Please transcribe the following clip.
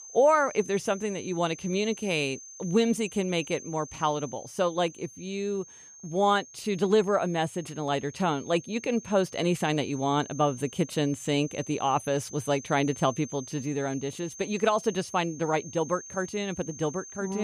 Or, if there's something that you want to communicate, whimsy can make it more palatable. So, like, if you want to deliver a message in a lighter tone, like, you can post any sign that you want above the kitchen sink at the office with, like, trying to tell people to do their own dishes. But you could also just find the right Dilbert cartoon and put the Dilbert